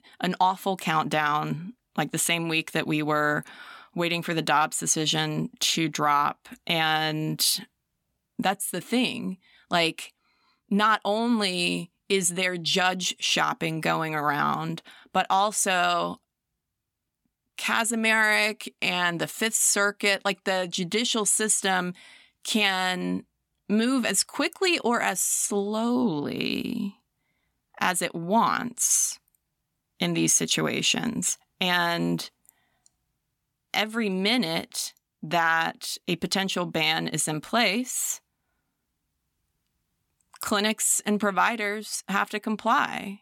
an awful countdown. Like the same week that we were waiting for the Dobbs decision to drop, and that's the thing. Like, not only is there judge shopping going around, but also Casimiric and the Fifth Circuit. Like, the judicial system can. Move as quickly or as slowly as it wants in these situations. And every minute that a potential ban is in place, clinics and providers have to comply.